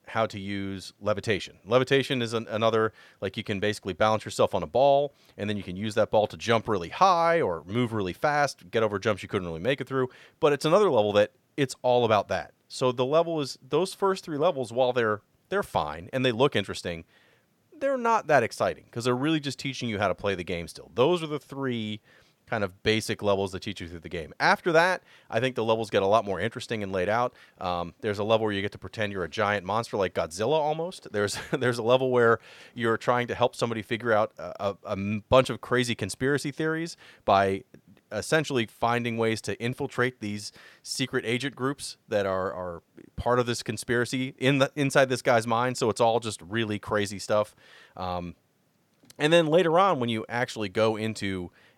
how to use levitation. Levitation is an, another like you can basically balance yourself on a ball, and then you can use that ball to jump really high or move really fast, get over jumps you couldn't really make it through. But it's another level that it's all about that. So the level is those first three levels, while they're they're fine and they look interesting, they're not that exciting because they're really just teaching you how to play the game. Still, those are the three kind of basic levels that teach you through the game after that I think the levels get a lot more interesting and laid out um, there's a level where you get to pretend you're a giant monster like Godzilla almost there's there's a level where you're trying to help somebody figure out a, a, a bunch of crazy conspiracy theories by essentially finding ways to infiltrate these secret agent groups that are are part of this conspiracy in the, inside this guy's mind so it's all just really crazy stuff um, and then later on when you actually go into